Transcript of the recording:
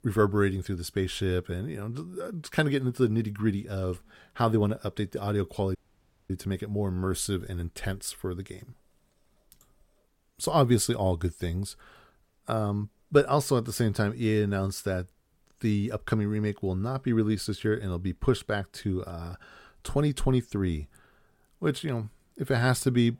re- reverberating through the spaceship, and you know, th- th- just kind of getting into the nitty gritty of how they want to update the audio quality to make it more immersive and intense for the game. So, obviously, all good things. Um, but also at the same time, EA announced that the upcoming remake will not be released this year and it'll be pushed back to uh, 2023. Which, you know, if it has to be